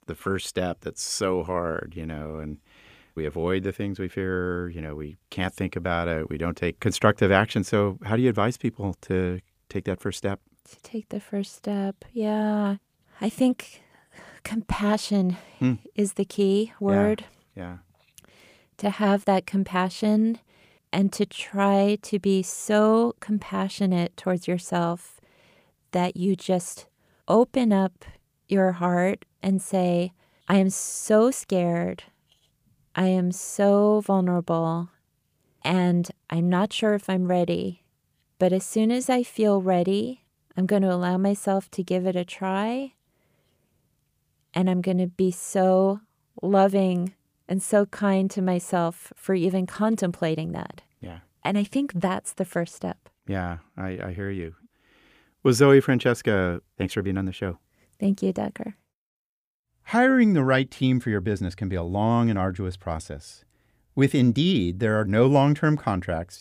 the first step that's so hard, you know, and we avoid the things we fear, you know, we can't think about it, we don't take constructive action. So, how do you advise people to take that first step? To take the first step, yeah. I think compassion hmm. is the key word. Yeah. yeah. To have that compassion and to try to be so compassionate towards yourself that you just open up your heart and say, I am so scared. I am so vulnerable. And I'm not sure if I'm ready. But as soon as I feel ready, I'm going to allow myself to give it a try. And I'm going to be so loving and so kind to myself for even contemplating that yeah. and i think that's the first step yeah I, I hear you well zoe francesca thanks for being on the show thank you decker. hiring the right team for your business can be a long and arduous process with indeed there are no long-term contracts